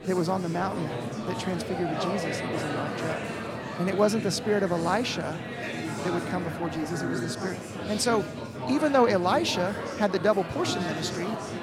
that was on the mountain that transfigured with Jesus. It was Elijah. And it wasn't the spirit of Elisha that would come before Jesus. It was the spirit. And so, even though Elisha had the double portion ministry,